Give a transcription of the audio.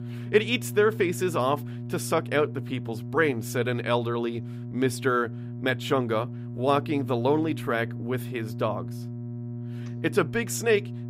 It eats their faces off to suck out the people's brains, said an elderly mister Machunga, walking the lonely track with his dogs. It's a big snake,